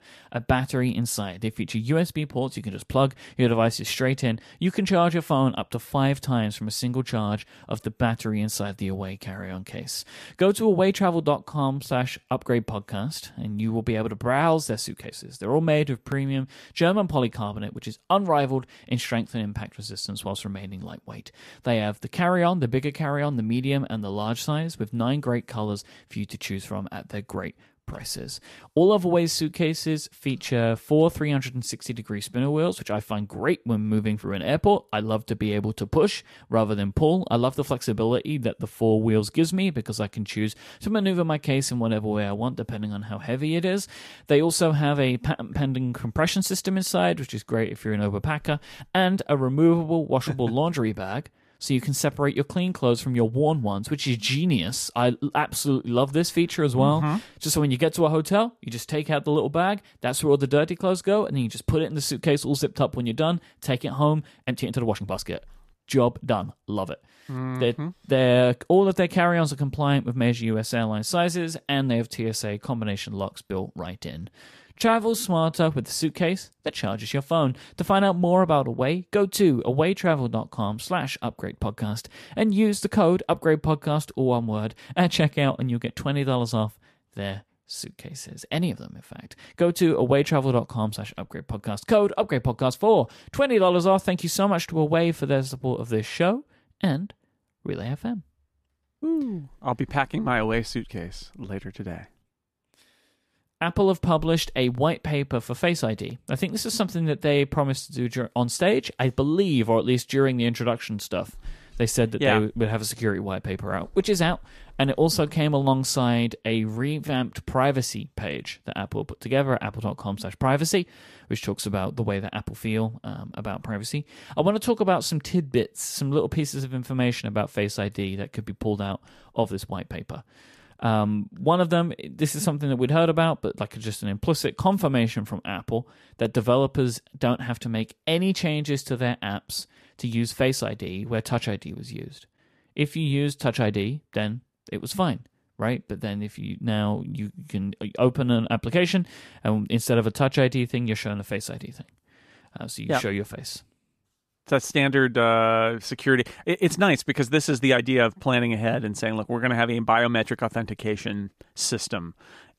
a battery inside. They feature USB ports, you can just plug your devices straight in. You can charge your phone up to five times from a single charge of the battery inside the Away carry on case. Go to slash upgrade podcast and you will be able to browse their suitcases. They're all made of premium German polycarbonate, which is unrivaled in strength and impact resistance whilst remaining lightweight. They have the carry on, the bigger carry-on the medium and the large size with 9 great colours for you to choose from at their great prices all of way's suitcases feature 4 360 degree spinner wheels which i find great when moving through an airport i love to be able to push rather than pull i love the flexibility that the 4 wheels gives me because i can choose to manoeuvre my case in whatever way i want depending on how heavy it is they also have a patent pending compression system inside which is great if you're an overpacker and a removable washable laundry bag so, you can separate your clean clothes from your worn ones, which is genius. I absolutely love this feature as well. Mm-hmm. Just so when you get to a hotel, you just take out the little bag, that's where all the dirty clothes go, and then you just put it in the suitcase, all zipped up when you're done, take it home, empty it into the washing basket. Job done, love it. Mm-hmm. they all of their carry-ons are compliant with major U.S. airline sizes, and they have TSA combination locks built right in. Travel smarter with the suitcase that charges your phone. To find out more about Away, go to awaytravel.com/slash/upgradepodcast and use the code UpgradePodcast or one word at checkout, and you'll get twenty dollars off there. Suitcases, any of them, in fact, go to slash upgrade podcast code upgrade podcast for $20 off. Thank you so much to away for their support of this show and Relay FM. I'll be packing my away suitcase later today. Apple have published a white paper for Face ID. I think this is something that they promised to do on stage, I believe, or at least during the introduction stuff. They said that yeah. they would have a security white paper out, which is out, and it also came alongside a revamped privacy page that Apple put together, apple.com/slash/privacy, which talks about the way that Apple feel um, about privacy. I want to talk about some tidbits, some little pieces of information about Face ID that could be pulled out of this white paper. Um, one of them, this is something that we'd heard about, but like a, just an implicit confirmation from Apple that developers don't have to make any changes to their apps to use Face ID where Touch ID was used. If you use Touch ID, then it was fine, right? But then if you now you can open an application and instead of a Touch ID thing, you're showing a Face ID thing. Uh, so you yeah. show your face. It's a standard uh, security. It, it's nice because this is the idea of planning ahead and saying, look, we're gonna have a biometric authentication system.